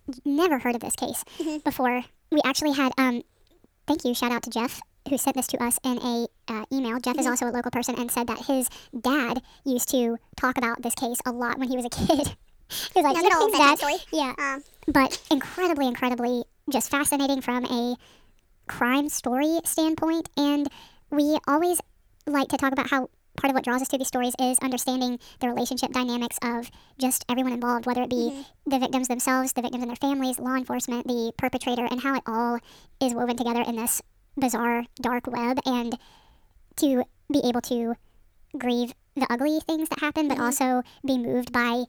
never heard of this case mm-hmm. before. We actually had um thank you, shout out to Jeff who sent this to us in a uh email. Jeff mm-hmm. is also a local person and said that his dad used to talk about this case a lot when he was a kid. he was like no, good you old dad story. Yeah. Um but incredibly, incredibly just fascinating from a Crime story standpoint, and we always like to talk about how part of what draws us to these stories is understanding the relationship dynamics of just everyone involved, whether it be mm-hmm. the victims themselves, the victims and their families, law enforcement, the perpetrator, and how it all is woven together in this bizarre dark web. And to be able to grieve the ugly things that happen but mm-hmm. also be moved by